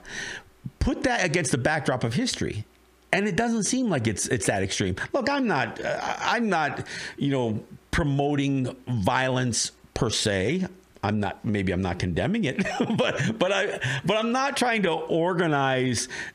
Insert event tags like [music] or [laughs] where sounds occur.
Put that against the backdrop of history, and it doesn't seem like it's it's that extreme. Look, I'm not, I'm not, you know, promoting violence per se. I'm not. Maybe I'm not condemning it, [laughs] but but I but I'm not trying to organize,